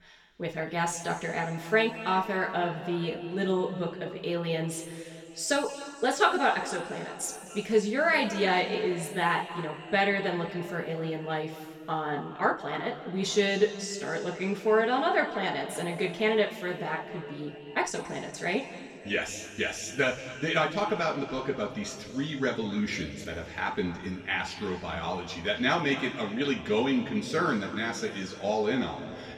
with our guest, Dr. Adam Frank, author of The Little Book of Aliens. So let's talk about exoplanets, because your idea is that, you know, better than looking for alien life on our planet, we should start looking for it on other planets. And a good candidate for that could be exoplanets, right? yes yes the, the, you know, i talk about in the book about these three revolutions that have happened in astrobiology that now make it a really going concern that nasa is all in on